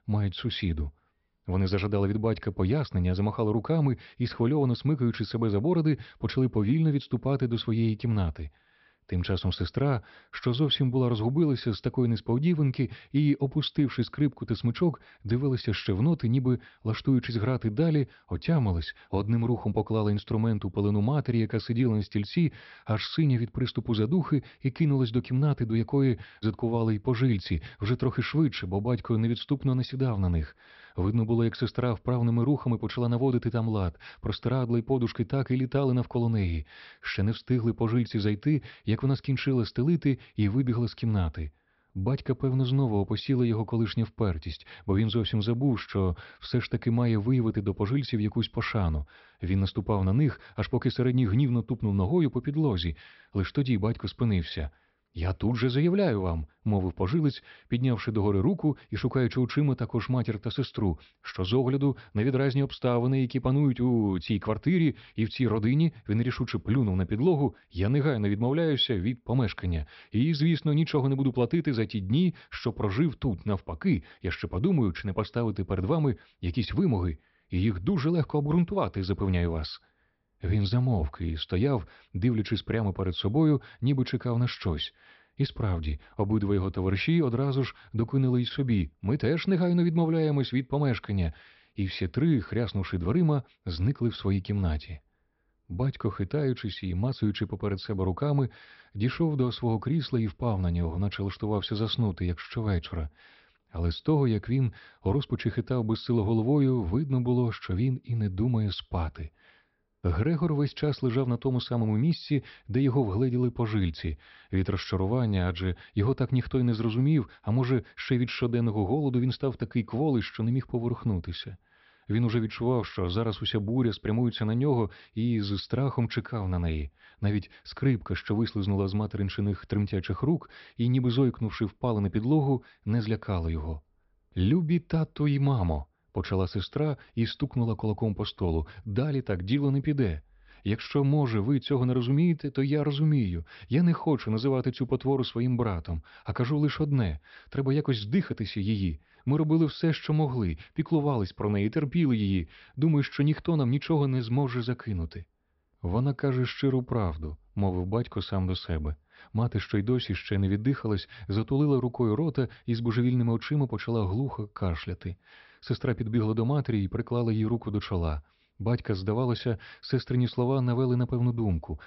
мають сусіду. Вони зажадали від батька пояснення, замахали руками і, схвильовано смикаючи себе за бороди, почали повільно відступати до своєї кімнати. Тим часом сестра, що зовсім була розгубилася з такої несподіванки і, опустивши скрипку та смичок, дивилася ще в ноти, ніби лаштуючись грати далі, отямилась. Одним рухом поклала інструмент у полину матері, яка сиділа на стільці, аж синя від приступу задухи, і кинулась до кімнати, до якої заткували й пожильці, вже трохи швидше, бо батько невідступно насідав не на них. Видно було, як сестра вправними рухами почала наводити там лад, простирадли, й подушки так, і літали навколо неї. Ще не встигли пожильці зайти. Як вона скінчила стелити і вибігла з кімнати. Батька, певно, знову опосіла його колишня впертість, бо він зовсім забув, що все ж таки має виявити до пожильців якусь пошану. Він наступав на них, аж поки середній гнівно тупнув ногою по підлозі. Лиш тоді батько спинився. Я тут же заявляю вам, мовив пожилець, піднявши догори руку і шукаючи очима також матір та сестру, що з огляду на відразні обставини, які панують у цій квартирі і в цій родині, він рішуче плюнув на підлогу, я негайно відмовляюся від помешкання, і, звісно, нічого не буду платити за ті дні, що прожив тут навпаки, я ще подумаю, чи не поставити перед вами якісь вимоги, і їх дуже легко обґрунтувати, запевняю вас. Він замовк і стояв, дивлячись прямо перед собою, ніби чекав на щось, і справді, обидва його товариші одразу ж докинули й собі ми теж негайно відмовляємось від помешкання, і всі три, хряснувши дверима, зникли в своїй кімнаті. Батько, хитаючись і, масуючи поперед себе руками, дійшов до свого крісла і впав на нього, наче лаштувався заснути якщо вечора. Але з того, як він розпочихитав розпачі хитав головою, видно було, що він і не думає спати. Грегор весь час лежав на тому самому місці, де його вгледіли пожильці, від розчарування, адже його так ніхто й не зрозумів, а може, ще від щоденного голоду він став такий кволий, що не міг поворухнутися. Він уже відчував, що зараз уся буря спрямується на нього і з страхом чекав на неї. Навіть скрипка, що вислизнула з материнчиних тремтячих рук і, ніби зойкнувши впали на підлогу, не злякала його. Любі тато й мамо. Почала сестра і стукнула кулаком по столу. Далі так діло не піде. Якщо, може, ви цього не розумієте, то я розумію. Я не хочу називати цю потвору своїм братом, а кажу лише одне: треба якось здихатися її. Ми робили все, що могли, піклувались про неї, терпіли її. Думаю, що ніхто нам нічого не зможе закинути. Вона каже щиру правду. Мовив батько сам до себе. Мати, що й досі ще не віддихалась, затулила рукою рота і з божевільними очима почала глухо кашляти. Сестра підбігла до матері і приклала їй руку до чола. Батька, здавалося, сестрині слова навели на певну думку,